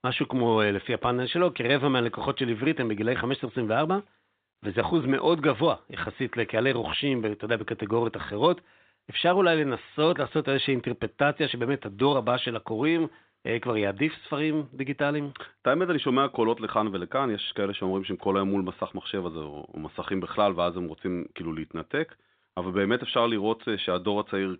כמו uh, לפי הפאנל שלו, כרבע מהלקוחות של עברית הם בגילאי 15-24, וזה אחוז מאוד גבוה יחסית לקהלי רוכשים, ב, אתה יודע, בקטגוריות אחרות. אפשר אולי לנסות לעשות איזושהי אינטרפטציה שבאמת הדור הבא של הקוראים כבר יעדיף ספרים דיגיטליים? את האמת, אני שומע קולות לכאן ולכאן, יש כאלה שאומרים שהם כל היום מול מסך מחשב הזה או מסכים בכלל, ואז הם רוצים כאילו להתנתק, אבל באמת אפשר לראות שהדור הצעיר